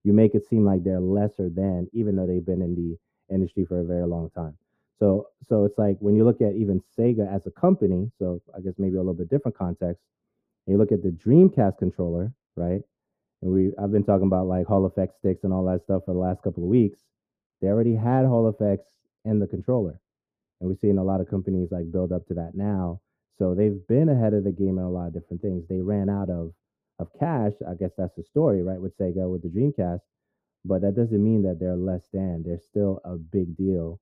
you make it seem like they're lesser than, even though they've been in the industry for a very long time. So so it's like when you look at even Sega as a company. So I guess maybe a little bit different context. And you look at the Dreamcast controller, right? And we I've been talking about like Hall Effect sticks and all that stuff for the last couple of weeks they already had Hall effects in the controller and we've seen a lot of companies like build up to that now so they've been ahead of the game in a lot of different things they ran out of of cash i guess that's the story right with sega with the dreamcast but that doesn't mean that they're less than they're still a big deal